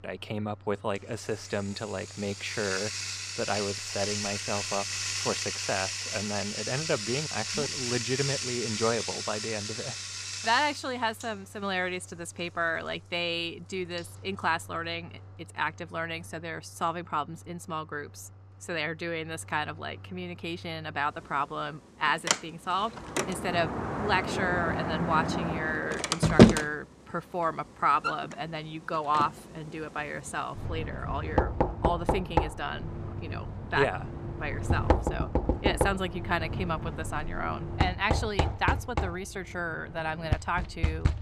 i came up with like a system to like make sure that i was setting myself up for success and then it ended up being actually legitimately enjoyable by the end of it that actually has some similarities to this paper like they do this in class learning it's active learning so they're solving problems in small groups so they're doing this kind of like communication about the problem as it's being solved instead of lecture and then watching your instructor perform a problem and then you go off and do it by yourself later all your all the thinking is done you know back yeah. by yourself so yeah it sounds like you kind of came up with this on your own and actually that's what the researcher that i'm going to talk to